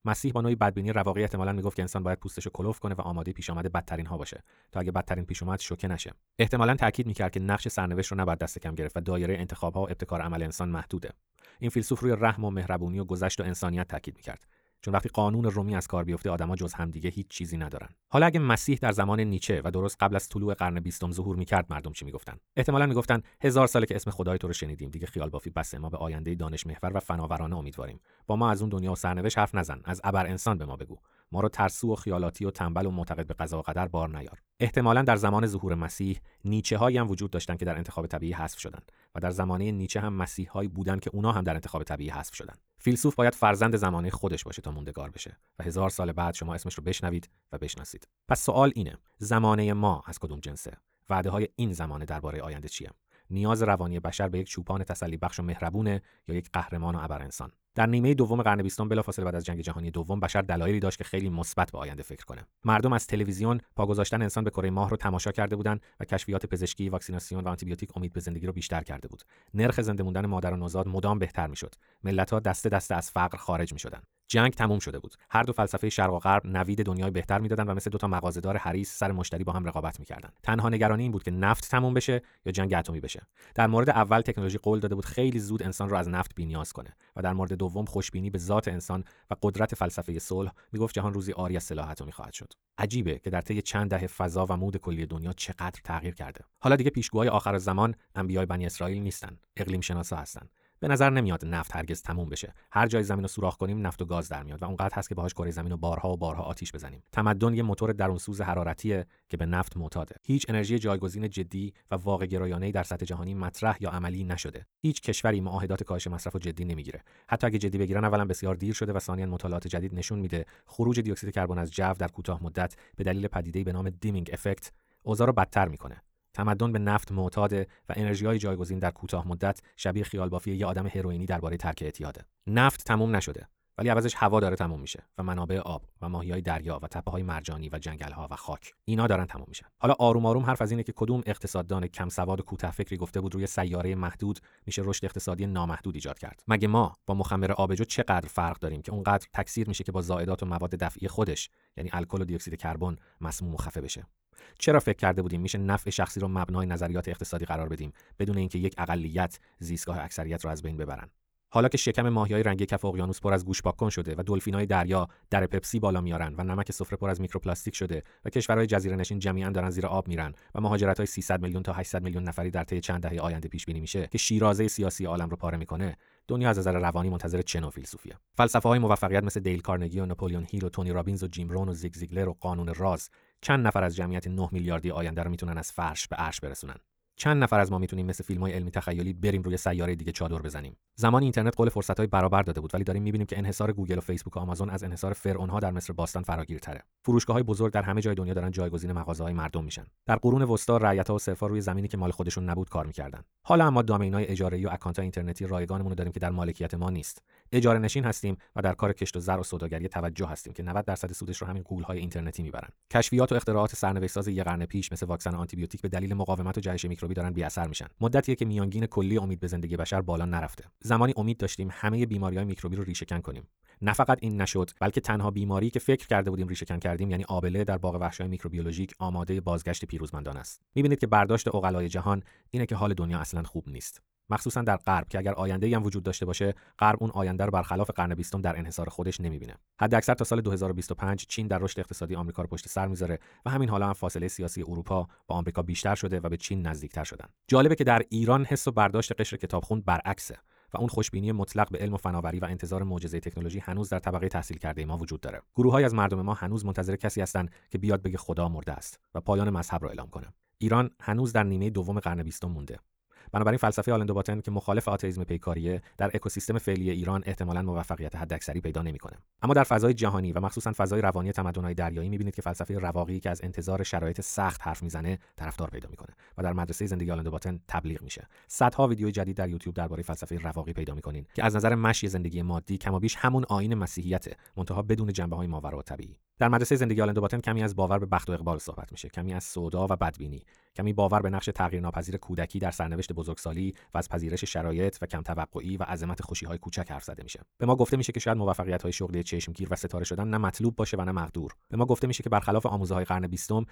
مسیح با نوعی بدبینی رواقی احتمالا میگفت که انسان باید پوستش رو کلوف کنه و آماده پیش آمده بدترین ها باشه تا اگه بدترین پیش اومد شوکه نشه احتمالا تاکید میکرد که نقش سرنوشت رو نباید دست کم گرفت و دایره انتخاب ها و ابتکار عمل انسان محدوده این فیلسوف روی رحم و مهربونی و گذشت و انسانیت تاکید میکرد چون وقتی قانون رومی از کار بیفته آدما جز همدیگه هیچ چیزی ندارن حالا اگه مسیح در زمان نیچه و درست قبل از طلوع قرن بیستم ظهور می کرد مردم چی می گفتن؟ احتمالا می گفتن هزار ساله که اسم خدای تو رو شنیدیم دیگه خیال بافی بسه ما به آینده دانش محور و فناورانه امیدواریم. با ما از اون دنیا و سرنوش حرف نزن از ابر انسان به ما بگو. ما رو ترسو و خیالاتی و تنبل و معتقد به قضا و قدر بار نیار. احتمالا در زمان ظهور مسیح نیچه هایی هم وجود داشتند که در انتخاب طبیعی حذف شدند و در زمانه نیچه هم مسیح هایی بودند که اونا هم در انتخاب طبیعی حذف شدند. فیلسوف باید فرزند زمانه خودش باشه تا موندگار بشه و هزار سال بعد شما اسمش رو بشنوید و بشناسید. پس سوال اینه زمانه ما از کدوم جنسه؟ وعده های این زمانه درباره آینده چیه؟ نیاز روانی بشر به یک چوپان تسلی بخش و مهربونه یا یک قهرمان و ابر انسان در نیمه دوم قرن بیستم بلافاصله بعد از جنگ جهانی دوم بشر دلایلی داشت که خیلی مثبت به آینده فکر کنه مردم از تلویزیون پاگذاشتن انسان به کره ماه رو تماشا کرده بودند و کشفیات پزشکی، واکسیناسیون و آنتی بیوتیک امید به زندگی رو بیشتر کرده بود. نرخ زنده موندن مادر و نوزاد مدام بهتر میشد. ملت ها دست دست از فقر خارج می شدند. جنگ تموم شده بود هر دو فلسفه شرق و غرب نوید دنیای بهتر میدادند و مثل دوتا مغازهدار حریس سر مشتری با هم رقابت میکردند تنها نگرانی این بود که نفت تموم بشه یا جنگ اتمی بشه در مورد اول تکنولوژی قول داده بود خیلی زود انسان را از نفت بینیاز کنه و در مورد دوم خوشبینی به ذات انسان و قدرت فلسفه صلح میگفت جهان روزی آری از سلاح خواهد شد عجیبه که در طی چند دهه فضا و مود کلی دنیا چقدر تغییر کرده حالا دیگه پیشگوهای آخر زمان انبیای بنی اسرائیل نیستن اقلیم شناسا هستن به نظر نمیاد نفت هرگز تموم بشه هر جای زمین رو سوراخ کنیم نفت و گاز در میاد و اونقدر هست که باهاش کره زمین رو بارها و بارها آتیش بزنیم تمدن یه موتور درون سوز حرارتیه که به نفت معتاده هیچ انرژی جایگزین جدی و واقع گرایانه در سطح جهانی مطرح یا عملی نشده هیچ کشوری معاهدات کاهش مصرف و جدی نمیگیره حتی اگه جدی بگیرن اولا بسیار دیر شده و ثانیا مطالعات جدید نشون میده خروج دیوکسید کربن از جو در کوتاه مدت به دلیل پدیده به نام دیمینگ افکت اوضاع رو بدتر میکنه تمدن به نفت معتاد و انرژی‌های جایگزین در کوتاه مدت شبیه خیالبافی بافی یه آدم هروینی درباره ترک اعتیاده. نفت تموم نشده ولی عوضش هوا داره تموم میشه و منابع آب و ماهی های دریا و تپه های مرجانی و جنگل ها و خاک اینا دارن تمام میشن. حالا آروم آروم حرف از اینه که کدوم اقتصاددان کم سواد و کوتاه فکری گفته بود روی سیاره محدود میشه رشد اقتصادی نامحدود ایجاد کرد مگه ما با مخمر آبجو چقدر فرق داریم که اونقدر تکثیر میشه که با زائدات و مواد دفعی خودش یعنی الکل و دیوکسید کربن مسموم و خفه بشه چرا فکر کرده بودیم میشه نفع شخصی رو مبنای نظریات اقتصادی قرار بدیم بدون اینکه یک اقلیت زیستگاه اکثریت رو از بین ببرن؟ حالا که شکم ماهی های رنگی کف اقیانوس پر از گوش کن شده و دولفین های دریا در پپسی بالا میارن و نمک سفره پر از میکروپلاستیک شده و کشورهای جزیره نشین جمعیان دارن زیر آب میرن و مهاجرت های 300 میلیون تا 800 میلیون نفری در طی چند دهه آینده پیش بینی میشه که شیرازه سیاسی عالم رو پاره میکنه دنیا از نظر روانی منتظر چه نوع فیلسوفیه فلسفه های موفقیت مثل دیل کارنگی و ناپولیون هیل و تونی رابینز و جیم رون و زیگ زیگلر و قانون راز چند نفر از جمعیت 9 میلیاردی آینده رو میتونن از فرش به عرش برسونن چند نفر از ما میتونیم مثل فیلم های علمی تخیلی بریم روی سیاره دیگه چادر بزنیم زمانی اینترنت قول فرصت های برابر داده بود ولی داریم میبینیم که انحصار گوگل و فیسبوک و آمازون از انحصار فرعون در مصر باستان فراگیرتره. فروشگاه های بزرگ در همه جای دنیا دارن جایگزین مغازه های مردم میشن. در قرون وسطا رعیت ها و صرف ها روی زمینی که مال خودشون نبود کار میکردن. حالا اما دامین های و اکانت اینترنتی رایگانمون رو داریم که در مالکیت ما نیست. اجاره نشین هستیم و در کار کشت و زر و سوداگری توجه هستیم که 90 درصد سودش رو همین گول های اینترنتی میبرن. کشفیات و اختراعات سرنوشت ساز یه قرن پیش مثل واکسن و آنتی به دلیل مقاومت و جهش میکروبی دارن بی‌اثر میشن. مدتیه که میانگین کلی امید به زندگی بشر بالا نرفته. زمانی امید داشتیم همه بیماری های میکروبی رو ریشهکن کنیم. نه فقط این نشد بلکه تنها بیماری که فکر کرده بودیم ریشهکن کردیم یعنی آبله در باغ وحش های میکروبیولوژیک آماده بازگشت پیروزمندان است. میبینید که برداشت اوقلای جهان اینه که حال دنیا اصلا خوب نیست. مخصوصا در غرب که اگر آینده هم وجود داشته باشه غرب اون آینده رو برخلاف قرن بیستم در انحصار خودش نمیبینه. حد اکثر تا سال 2025 چین در رشد اقتصادی آمریکا رو پشت سر میذاره و همین حالا هم فاصله سیاسی اروپا با آمریکا بیشتر شده و به چین نزدیکتر شدن. جالبه که در ایران حس و برداشت قشر کتابخون برعکسه. و اون خوشبینی مطلق به علم و فناوری و انتظار معجزه تکنولوژی هنوز در طبقه تحصیل کرده ما وجود داره. گروههایی از مردم ما هنوز منتظر کسی هستند که بیاد بگه خدا مرده است و پایان مذهب را اعلام کنه. ایران هنوز در نیمه دوم قرن بیستم مونده. بنابراین فلسفه آلندوباتن باتن که مخالف آتئیزم پیکاریه در اکوسیستم فعلی ایران احتمالاً موفقیت حداکثری پیدا نمیکنه. اما در فضای جهانی و مخصوصا فضای روانی تمدنهای دریایی میبینید که فلسفه رواقی که از انتظار شرایط سخت حرف میزنه طرفدار پیدا میکنه و در مدرسه زندگی آلندو باتن تبلیغ میشه صدها ویدیوی جدید در یوتیوب درباره فلسفه رواقی پیدا می‌کنین که از نظر مشی زندگی مادی کمابیش همون آین مسیحیته منتها بدون جنبه های ماورا و طبیعی در مدرسه زندگی آلندو باتن کمی از باور به بخت و اقبال صحبت میشه کمی از سودا و بدبینی کمی باور به نقش تغییر ناپذیر کودکی در سرنوشت بزرگسالی و از پذیرش شرایط و کم توقعی و عظمت خوشیهای کوچک حرف زده میشه به ما گفته میشه که شاید موفقیت های شغلی چشمگیر و ستاره شدن نه مطلوب باشه و نه مقدور به ما گفته میشه که برخلاف آموزه های قرن بیستم